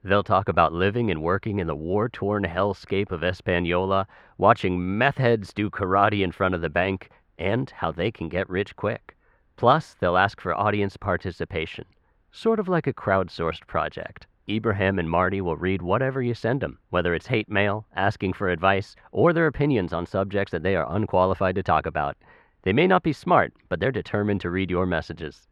They'll talk about living and working in the war-torn hellscape of Española, watching meth heads do karate in front of the bank, and how they can get rich quick. Plus, they'll ask for audience participation, sort of like a crowdsourced project. Ibrahim and Marty will read whatever you send them, whether it's hate mail, asking for advice, or their opinions on subjects that they are unqualified to talk about. They may not be smart, but they're determined to read your messages.